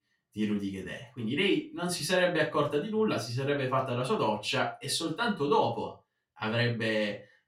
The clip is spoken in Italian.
di Rudy Guedet. Quindi lei non si sarebbe accorta di nulla, si sarebbe fatta la sua doccia e soltanto dopo avrebbe